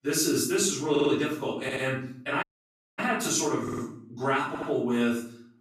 this is this is really difficult and and i had to sort of grapple with